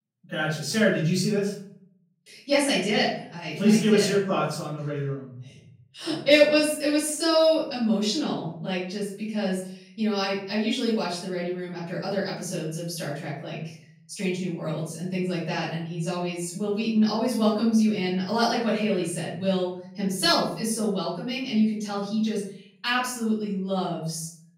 gotcha sarah did you see this yes i did i please I give did. us your thoughts on the ready room it was it was so emotional like just because you know i i usually watch the ready room after other episodes of star trek like strange new worlds and things like that and he's always will wheaton always welcomes you in a lot like what haley said will himself is so welcoming and you can tell he just absolutely loves